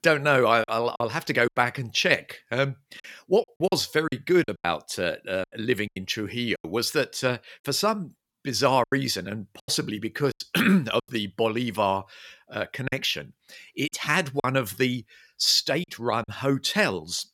Don't know. I, I'll, I'll have to go back and check. Um, what was very good about uh, uh, living in Trujillo was that uh, for some bizarre reason, and possibly because of the Bolivar uh, connection, it had one of the state-run hotels.